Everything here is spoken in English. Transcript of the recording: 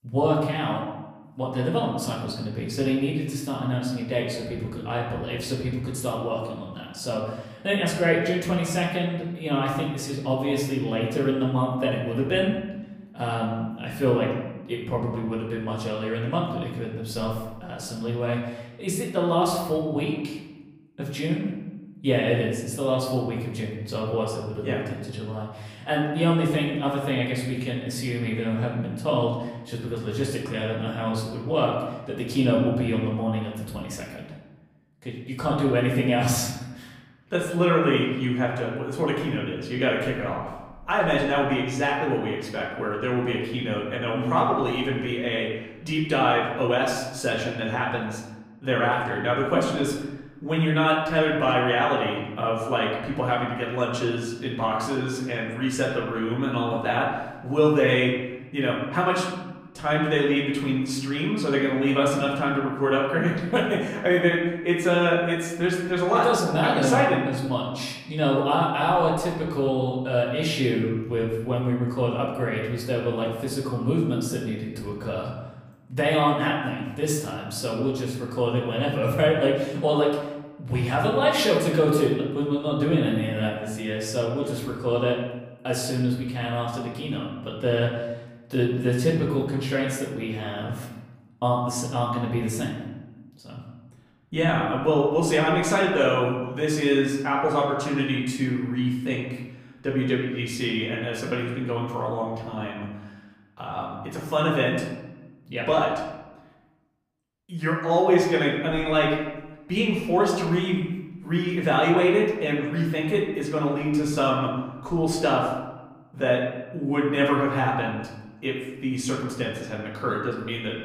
Work out what their development cycle is going to be. So, they needed to start announcing a date so people could, I believe, so people could start working on that. So, I think that's great. June 22nd, you know, I think this is obviously later in the month than it would have been. Um, I feel like it probably would have been much earlier in the month, but they've given themselves uh, some leeway. Is it the last full week of June? yeah it is it's the last full week of june so otherwise it would have yeah. moved into july and the only thing other thing i guess we can assume even though i haven't been told just because logistically i don't know how else it would work that the keynote will be on the morning of the 22nd because you can't do anything else that's literally you have to that's what a keynote is you gotta kick it off i imagine that would be exactly what we expect where there will be a keynote and there will mm. probably even be a deep dive os session that happens thereafter now the question is when you're not tethered by reality of like people having to get lunches in boxes and reset the room and all of that will they you know how much time do they leave between streams are they going to leave us enough time to record upgrade are they, i mean it's a uh, it's there's there's a lot. it doesn't matter as much you know our, our typical uh, issue with when we record upgrade was there were like physical movements that needed to occur they aren't happening this time so we'll just record it whenever right like or like we have a live show to go to like, we're not doing any of that this year so we'll just record it as soon as we can after the keynote but the the the typical constraints that we have aren't the aren't going to be the same so yeah we'll we'll see i'm excited though this is apple's opportunity to rethink wwdc and as somebody who's been going for a long time um, it's a fun event yeah. But you're always going to I mean like being forced to re reevaluate it and rethink it is going to lead to some cool stuff that would never have happened. If these circumstances hadn't occurred, it doesn't mean that